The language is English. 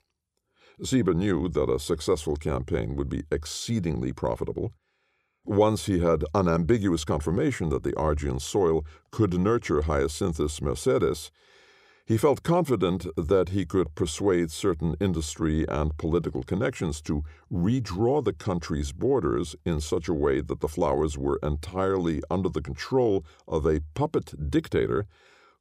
ziba knew that a successful campaign would be exceedingly profitable once he had unambiguous confirmation that the argean soil could nurture hyacinthus mercedes he felt confident that he could persuade certain industry and political connections to redraw the country's borders in such a way that the flowers were entirely under the control of a puppet dictator